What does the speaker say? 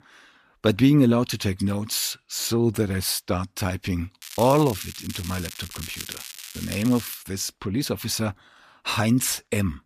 but being allowed to take notes so that I start typing all of it into my laptop computer. The name of this police officer, Heinz M.